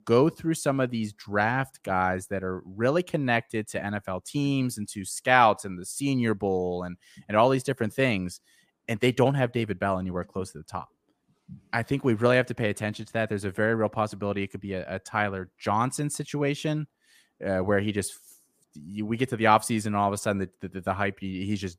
go through some of these draft guys that are really connected to NFL teams and to scouts and the Senior Bowl and and all these different things, and they don't have David Bell anywhere close to the top. I think we really have to pay attention to that. There's a very real possibility it could be a, a Tyler Johnson situation, uh, where he just you, we get to the offseason and all of a sudden the the, the hype he's just